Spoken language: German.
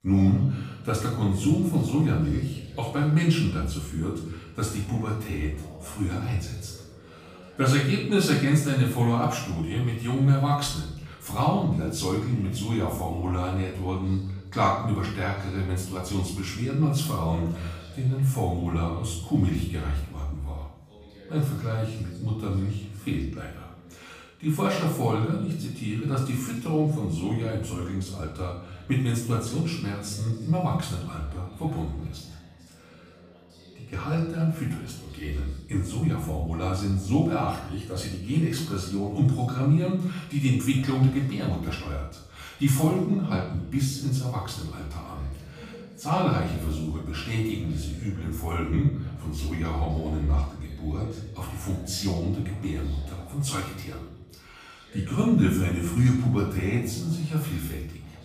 nun, dass der Konsum von Sojamilch auch beim Menschen dazu führt, dass die Pubertät früher einsetzt. Das Ergebnis ergänzt eine Follow-up-Studie mit jungen Erwachsenen. Frauen, die als Säugling mit Sojaformula ernährt wurden, klagten über stärkere Menstruationsbeschwerden als Frauen, denen Formula aus Kuhmilch gereicht worden war. Ein Vergleich mit Muttermilch fehlt leider. Die Forscher folgern (ich zitiere, dass die Fütterung von Soja im Säuglingsalter mit Menstruationsschmerzen im Erwachsenenalter verbunden ist. Die Gehalte an Phytoestrogenen in Sojaformula sind so beachtlich, dass sie die Genexpression umprogrammieren, die die Entwicklung der Gebärmutter steuert. Die Folgen halten bis ins Erwachsenenalter an. Zahlreiche Versuche bestätigen diese üblen Folgen von Sojahormonen nach der Geburt auf die Funktion der Gebärmutter von Säugetieren. Die Gründe für eine frühe Pubertät sind sicher vielfältig.